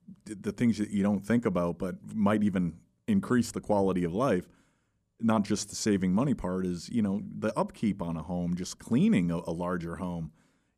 the things that you don't think about but might even increase the quality of life, not just the saving money part, is, you know, the upkeep on a home, just cleaning a, a larger home.